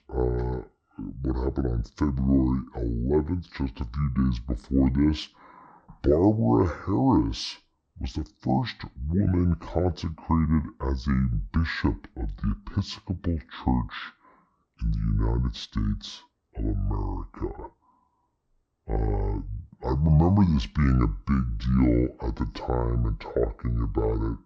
uh, what happened on February 11th, just a few days before this. Barbara Harris was the first woman consecrated as a bishop of the Episcopal Church in the United States of America. Uh, I remember this being a big deal at the time, and talking about it.